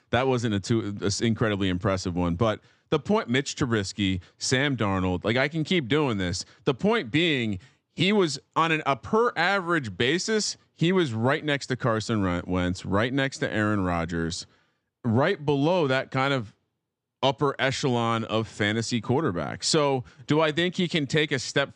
that wasn't a two a incredibly impressive one but the point mitch to sam darnold like i can keep doing this the point being he was on an, a per average basis he was right next to carson wentz right next to aaron rodgers right below that kind of upper echelon of fantasy quarterback so do i think he can take a step